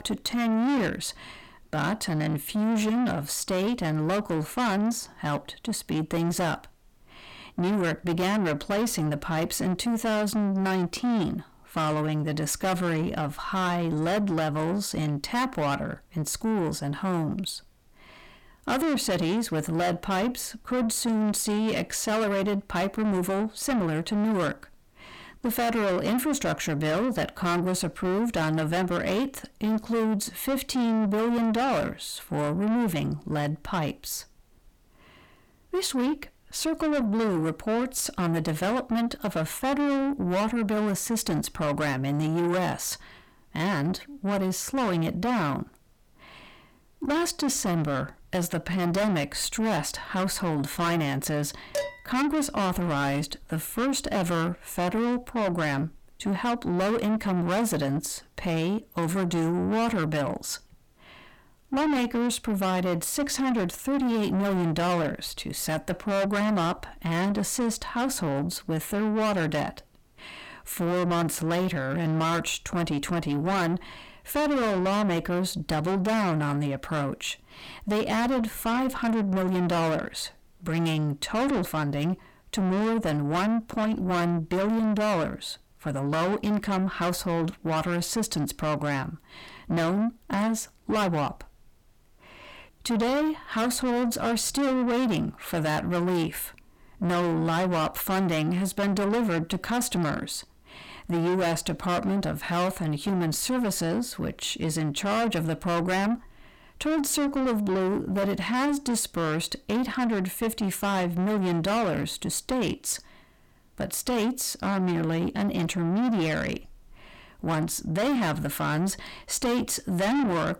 to 10 years, but an infusion of state and local funds helped to speed things up. Newark began replacing the pipes in 2019 following the discovery of high lead levels in tap water in schools and homes. Other cities with lead pipes could soon see accelerated pipe removal similar to Newark. The federal infrastructure bill that Congress approved on November 8th includes $15 billion for removing lead pipes. This week, Circle of Blue reports on the development of a federal water bill assistance program in the U.S. and what is slowing it down. Last December, as the pandemic stressed household finances, Congress authorized the first ever federal program to help low income residents pay overdue water bills. Lawmakers provided $638 million to set the program up and assist households with their water debt. Four months later, in March 2021, federal lawmakers doubled down on the approach. They added $500 million, bringing total funding to more than $1.1 billion for the Low Income Household Water Assistance Program, known as LIWAP. Today, households are still waiting for that relief. No LIWAP funding has been delivered to customers. The U.S. Department of Health and Human Services, which is in charge of the program, told Circle of Blue that it has disbursed $855 million to states, but states are merely an intermediary. Once they have the funds, states then work